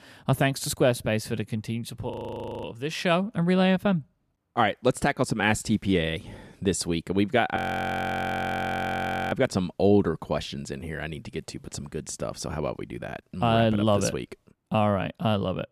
Our thanks to Squarespace for the continued support of this show and Relay FM. All right, let's tackle some Ask TPA this week. We've got, I've got some older questions in here I need to get to, but some good stuff. So how about we do that? I love it. This it. Week? All right, I love it.